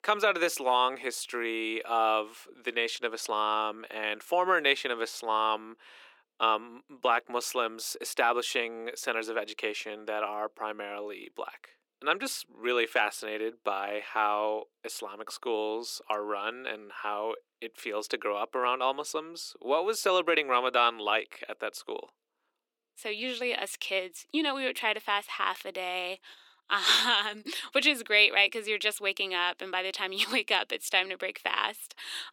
Comes out of this long history of the Nation of Islam and former Nation of Islam, um, black Muslims establishing centers of education that are primarily black. And I'm just really fascinated by how Islamic schools are run and how it feels to grow up around all Muslims. What was celebrating Ramadan like at that school? So, usually, us kids, you know, we would try to fast half a day. Um, which is great, right? Because you're just waking up, and by the time you wake up, it's time to break fast.